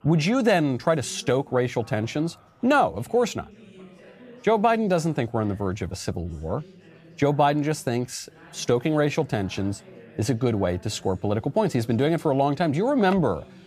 would you then try to stoke racial tensions? No, of course not. Joe Biden doesn't think we're on the verge of a civil war. Joe Biden just thinks stoking racial tensions is a good way to score political points. He's been doing it for a long time. Do you remember